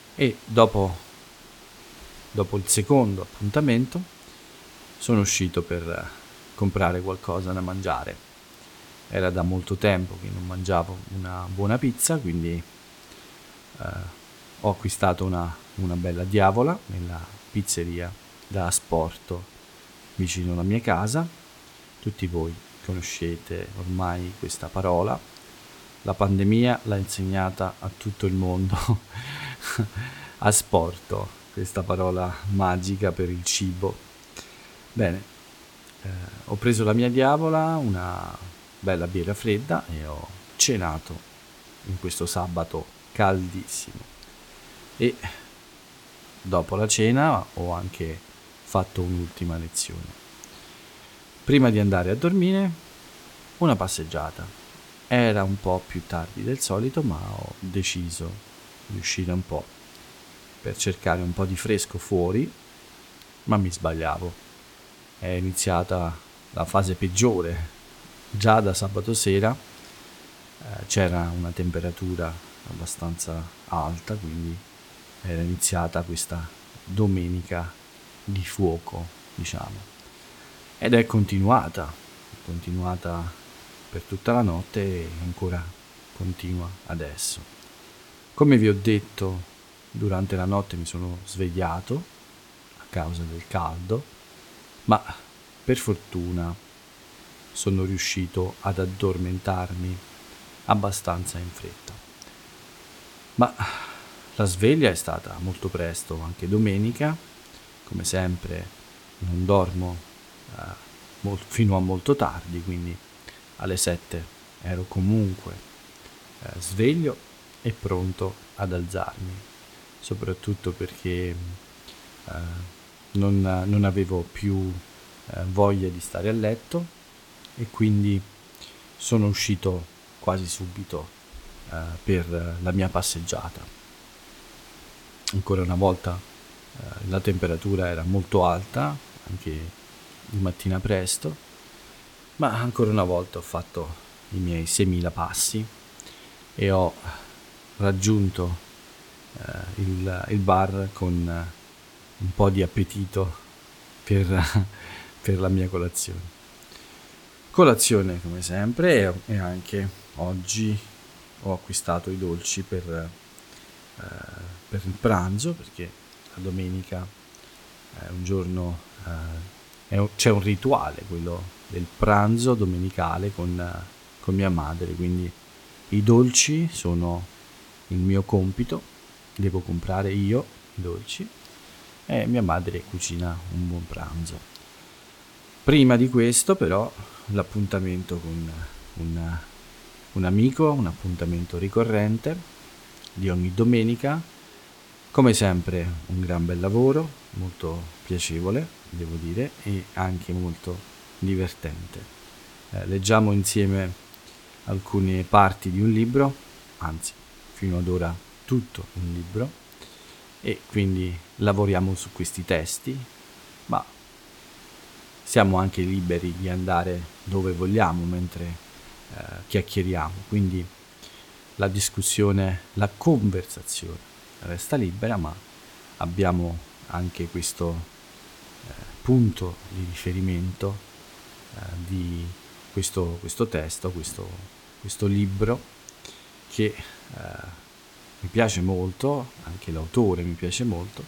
e dopo, dopo il secondo appuntamento sono uscito per comprare qualcosa da mangiare. Era da molto tempo che non mangiavo una buona pizza, quindi eh, ho acquistato una, una bella diavola nella pizzeria da asporto vicino alla mia casa. Tutti voi conoscete ormai questa parola. La pandemia l'ha insegnata a tutto il mondo: asporto, questa parola magica per il cibo. Bene, eh, ho preso la mia diavola, una bella birra fredda e ho cenato in questo sabato caldissimo. E dopo la cena ho anche fatto un'ultima lezione. Prima di andare a dormire, una passeggiata. Era un po' più tardi del solito, ma ho deciso di uscire un po' per cercare un po' di fresco fuori, ma mi sbagliavo è iniziata la fase peggiore già da sabato sera eh, c'era una temperatura abbastanza alta quindi era iniziata questa domenica di fuoco diciamo ed è continuata è continuata per tutta la notte e ancora continua adesso come vi ho detto durante la notte mi sono svegliato a causa del caldo ma per fortuna sono riuscito ad addormentarmi abbastanza in fretta. Ma la sveglia è stata molto presto, anche domenica, come sempre. Non dormo eh, molto, fino a molto tardi, quindi alle 7 ero comunque eh, sveglio e pronto ad alzarmi, soprattutto perché. Eh, non, non avevo più eh, voglia di stare a letto e quindi sono uscito quasi subito eh, per la mia passeggiata ancora una volta eh, la temperatura era molto alta anche di mattina presto ma ancora una volta ho fatto i miei 6000 passi e ho raggiunto eh, il, il bar con eh, un po' di appetito per, per la mia colazione. Colazione come sempre e anche oggi ho acquistato i dolci per, eh, per il pranzo perché la domenica è eh, un giorno, eh, è, c'è un rituale, quello del pranzo domenicale con, con mia madre, quindi i dolci sono il mio compito, devo comprare io i dolci. E mia madre cucina un buon pranzo prima di questo però l'appuntamento con un, un amico un appuntamento ricorrente di ogni domenica come sempre un gran bel lavoro molto piacevole devo dire e anche molto divertente eh, leggiamo insieme alcune parti di un libro anzi fino ad ora tutto il libro e quindi lavoriamo su questi testi ma siamo anche liberi di andare dove vogliamo mentre eh, chiacchieriamo quindi la discussione la conversazione resta libera ma abbiamo anche questo eh, punto di riferimento eh, di questo questo testo questo questo libro che eh, mi piace molto, anche l'autore mi piace molto,